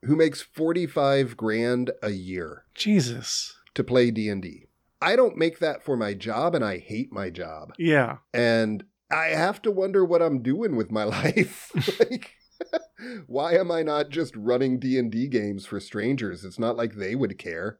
who makes 45 grand a year jesus to play D&D i don't make that for my job and i hate my job yeah and i have to wonder what i'm doing with my life like Why am I not just running D&D games for strangers? It's not like they would care.